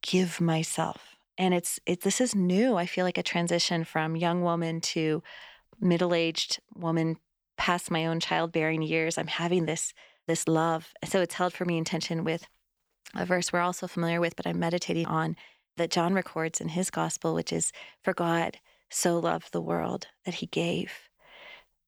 give myself. And it's it's this is new. I feel like a transition from young woman to middle-aged woman past my own childbearing years. I'm having this, this love. So it's held for me in tension with a verse we're also familiar with, but I'm meditating on that John records in his gospel, which is, For God so loved the world that he gave.